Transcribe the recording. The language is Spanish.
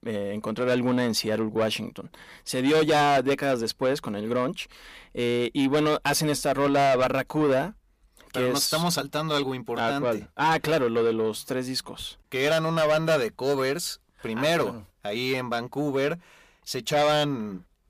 eh, encontrar alguna en Seattle, Washington. Se dio ya décadas después con el Grunge, eh, y bueno, hacen esta rola barracuda. Pero es... nos estamos saltando algo importante. Ah, ah, claro, lo de los tres discos. Que eran una banda de covers. Primero, ah, claro. ahí en Vancouver, se echaban.